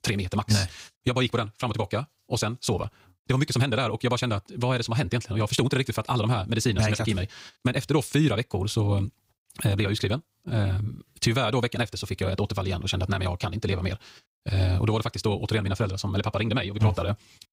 tre meter max. Nej. Jag bara gick på den, fram och tillbaka och sen sova. Det var mycket som hände där och jag bara kände att vad är det som har hänt egentligen? Och jag förstod inte det riktigt för att alla de här medicinerna Nej, som exakt. jag fick i mig. Men efter då fyra veckor så Eh, blev jag utskriven. Eh, tyvärr då veckan efter så fick jag ett återfall igen och kände att nej, men jag kan inte leva mer. Eh, och då var det faktiskt då återigen mina föräldrar, som, eller pappa ringde mig och vi pratade. Mm.